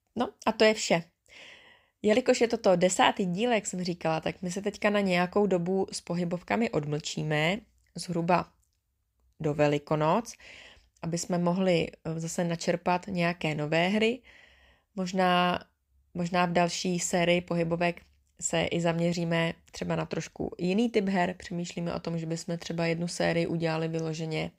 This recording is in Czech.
No, a to je vše. Jelikož je toto to desátý díl, jak jsem říkala, tak my se teďka na nějakou dobu s pohybovkami odmlčíme zhruba do Velikonoc, aby jsme mohli zase načerpat nějaké nové hry, možná, možná v další sérii pohybovek se i zaměříme třeba na trošku jiný typ her. Přemýšlíme o tom, že bychom třeba jednu sérii udělali vyloženě